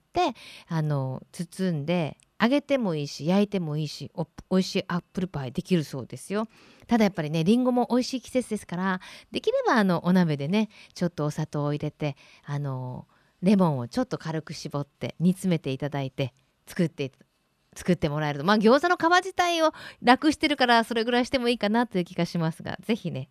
てあの包んで揚げてもいいし焼いてもいいしお味しいアップルパイできるそうですよただやっぱりねりんごも美味しい季節ですからできればあのお鍋でねちょっとお砂糖を入れてあのレモンをちょっと軽く絞って煮詰めていただいて作っていて。作ってもらえるとまあ餃子の皮自体を楽してるからそれぐらいしてもいいかなという気がしますがぜひね